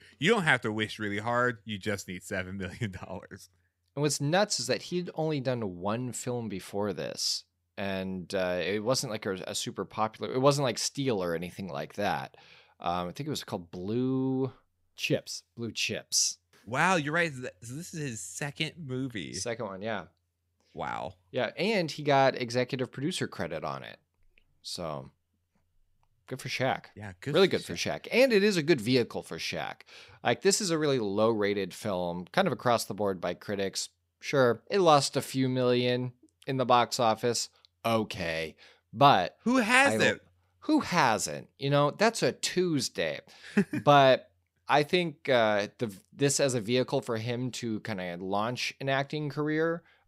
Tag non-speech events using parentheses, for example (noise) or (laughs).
you don't have to wish really hard you just need seven million dollars and what's nuts is that he'd only done one film before this and uh it wasn't like a, a super popular it wasn't like steel or anything like that um i think it was called blue chips blue chips wow you're right so this is his second movie second one yeah Wow. Yeah. And he got executive producer credit on it. So good for Shaq. Yeah. Good really good for Shaq. for Shaq. And it is a good vehicle for Shaq. Like, this is a really low rated film, kind of across the board by critics. Sure. It lost a few million in the box office. Okay. But who hasn't? I, who hasn't? You know, that's a Tuesday. (laughs) but I think uh, the, this as a vehicle for him to kind of launch an acting career.